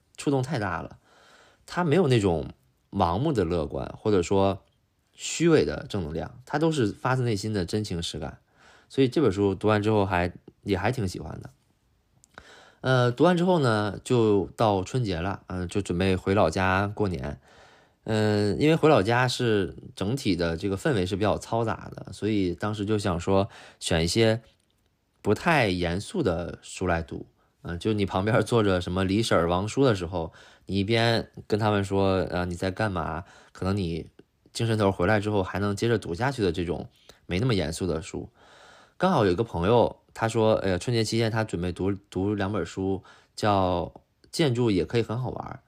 触动太大了。他没有那种盲目的乐观，或者说虚伪的正能量，他都是发自内心的真情实感。所以这本书读完之后还也还挺喜欢的，呃，读完之后呢，就到春节了，嗯、呃，就准备回老家过年，嗯、呃，因为回老家是整体的这个氛围是比较嘈杂的，所以当时就想说选一些不太严肃的书来读，嗯、呃，就你旁边坐着什么李婶王叔的时候，你一边跟他们说啊、呃、你在干嘛，可能你精神头回来之后还能接着读下去的这种没那么严肃的书。刚好有一个朋友，他说：“呃春节期间他准备读读两本书，叫《建筑也可以很好玩》。”